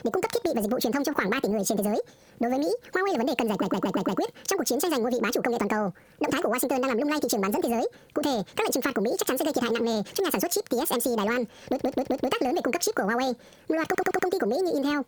để cung cấp thiết bị và dịch vụ truyền thông cho khoảng 3 tỷ người trên thế giới. Đối với Mỹ, Huawei là vấn đề cần giải quyết trong cuộc chiến tranh giành ngôi vị bá chủ công nghệ toàn cầu. Động thái của Washington đang làm lung lay thị trường bán dẫn thế giới. Cụ thể, các lệnh trừng phạt của Mỹ chắc chắn sẽ gây thiệt hại nặng nề cho nhà sản xuất chip TSMC Đài Loan, đối tác lớn về cung cấp chip của Huawei một loạt công ty của Mỹ như Intel,